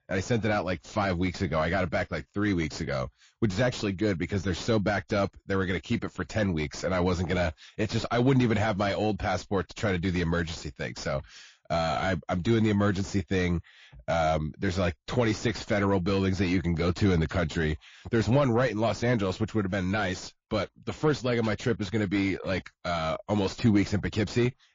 And I sent it out like five weeks ago. I got it back like three weeks ago, which is actually good because they're so backed up. They were gonna keep it for ten weeks, and I wasn't gonna. it's just I wouldn't even have my old passport to try to do the emergency thing. So. Uh, I, I'm doing the emergency thing. Um, there's like twenty-six federal buildings that you can go to in the country. There's one right in Los Angeles, which would have been nice, but the first leg of my trip is gonna be like uh almost two weeks in Poughkeepsie